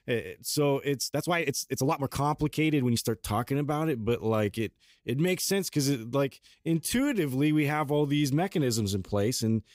it, so it's that's why it's it's a lot more complicated when you start talking about it but like it it makes sense cuz like intuitively we have all these mechanisms in place and